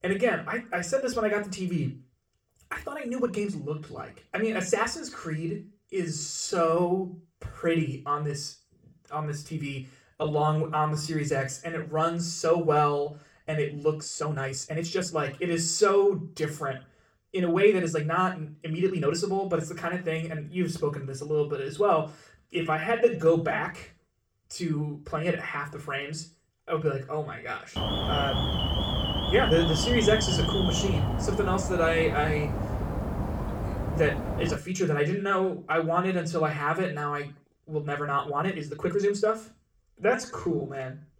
And again, I I said this when I got the TV. I thought I knew what games looked like. I mean, Assassin's Creed is so pretty on this on this TV along on the Series X, and it runs so well and it looks so nice. And it's just like it is so different in a way that is like not immediately noticeable, but it's the kind of thing, and you've spoken to this a little bit as well. If I had to go back to playing it at half the frames, I would be like, oh my gosh. Um yeah, the the Series X is a cool machine. Something else that I I that is a feature that I didn't know I wanted until I have it, and now I will never not want it is the quick resume stuff. That's cool, man.